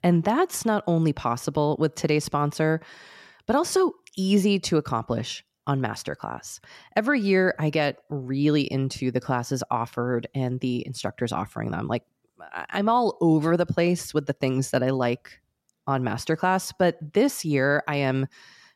And that's not only possible with today's sponsor, but also easy to accomplish on Masterclass. Every year, I get really into the classes offered and the instructors offering them. Like, I'm all over the place with the things that I like on Masterclass. But this year, I am